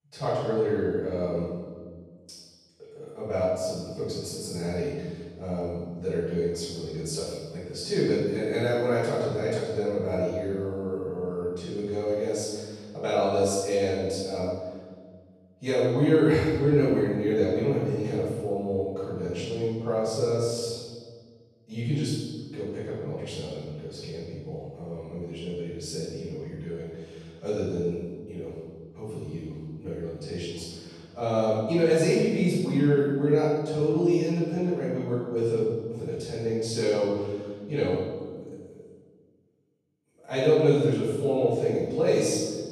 talked earlier. Um, about some folks in cincinnati um, that are doing some really good stuff like this too but and i when i talked to them i talked to them about a year or two ago i guess about all this and um, yeah we're we're nowhere near that we don't have any kind of formal credentialing process you can just go pick up an ultrasound and go scan people um, i mean there's nobody to say that you know what you're doing other than you know hopefully you know your limitations um, you know as apPs we're we're not totally independent right we work with a with an attending so you know I don't know that there's a formal thing in place